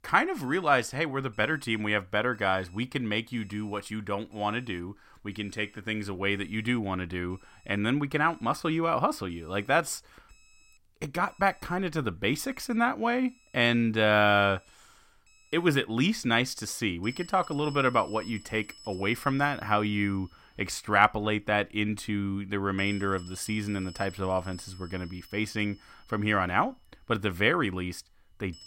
kind of realized hey we're the better team we have better guys we can make you do what you don't want to do we can take the things away that you do want to do and then we can out muscle you out hustle you like that's it got back kind of to the basics in that way and uh it was at least nice to see. We could talk a little bit about what you take away from that, how you extrapolate that into the remainder of the season and the types of offenses we're going to be facing from here on out. But at the very least, they